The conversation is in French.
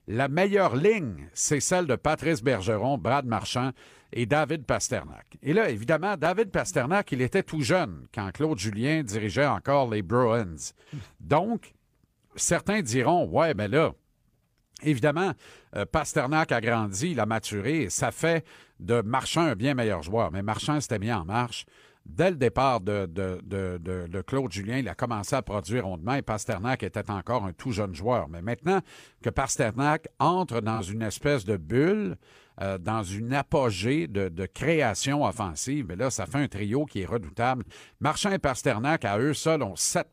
La meilleure ligne, c'est celle de Patrice Bergeron, Brad Marchand et David Pasternak. Et là, évidemment, David Pasternak, il était tout jeune quand Claude Julien dirigeait encore les Bruins. Donc, certains diront « Ouais, mais là, Évidemment, Pasternak a grandi, il a maturé, et ça fait de Marchand un bien meilleur joueur. Mais Marchand, c'était bien en marche. Dès le départ de, de, de, de Claude Julien, il a commencé à produire rondement et Pasternak était encore un tout jeune joueur. Mais maintenant que Pasternak entre dans une espèce de bulle, euh, dans une apogée de, de création offensive, et là, ça fait un trio qui est redoutable. Marchand et Pasternak, à eux seuls, ont sept